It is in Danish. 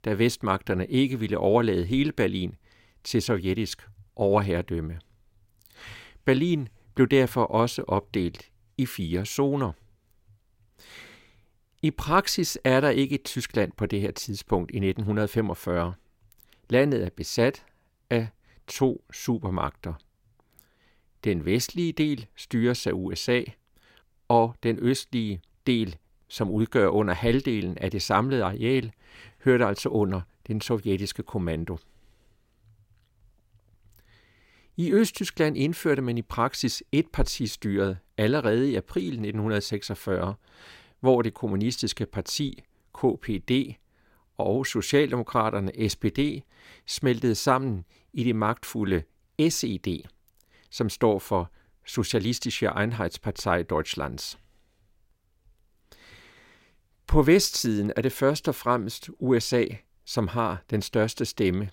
da vestmagterne ikke ville overlade hele Berlin til sovjetisk overherredømme. Berlin blev derfor også opdelt i fire zoner. I praksis er der ikke et Tyskland på det her tidspunkt i 1945. Landet er besat af to supermagter. Den vestlige del styres af USA, og den østlige del, som udgør under halvdelen af det samlede areal, hører altså under den sovjetiske kommando. I Østtyskland indførte man i praksis etpartistyret allerede i april 1946, hvor det kommunistiske parti KPD og Socialdemokraterne SPD smeltede sammen i det magtfulde SED, som står for Socialistische Einheitspartei Deutschlands. På vestsiden er det først og fremmest USA, som har den største stemme